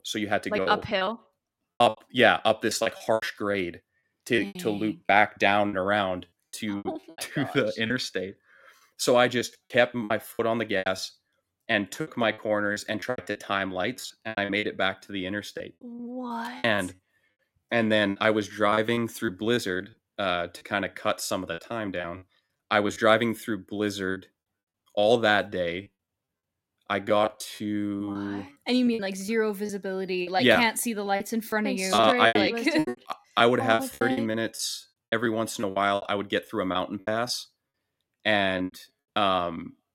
so you had to like go uphill up yeah up this like harsh grade to Dang. to loop back down and around to oh to gosh. the interstate so i just kept my foot on the gas and took my corners and tried to time lights and i made it back to the interstate what and and then i was driving through blizzard uh to kind of cut some of the time down i was driving through blizzard all that day i got to what? and you mean like zero visibility like yeah. can't see the lights in front I'm of you uh, I, like... I would have oh, okay. 30 minutes every once in a while i would get through a mountain pass and um,